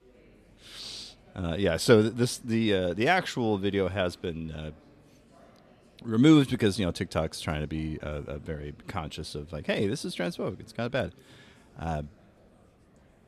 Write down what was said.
Uh, yeah, so this the uh, the actual video has been uh, Removed because you know, TikTok's trying to be uh, very conscious of like, hey, this is transphobic, it's kind of bad. Uh,